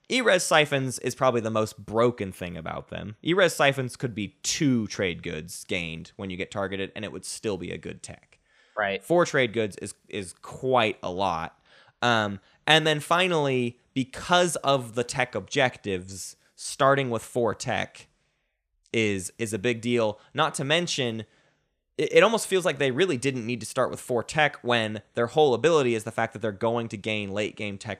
e siphons is probably the most broken thing about them e siphons could be two trade goods gained when you get targeted, and it would still be a good tech right Four trade goods is is quite a lot um, and then finally, because of the tech objectives, starting with four tech is is a big deal, not to mention. It almost feels like they really didn't need to start with four tech when their whole ability is the fact that they're going to gain late game tech